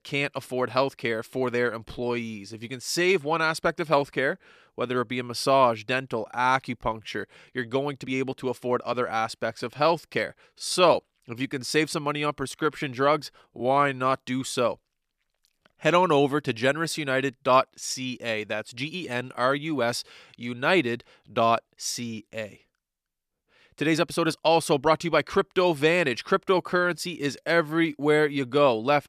can't afford health care for their employees. If you can save one aspect of healthcare, whether it be a massage, dental, acupuncture, you're going to be able to afford other aspects of healthcare. So if you can save some money on prescription drugs, why not do so? Head on over to generousunited.ca. That's G E N R U S United.ca. Today's episode is also brought to you by CryptoVantage. Cryptocurrency is everywhere you go,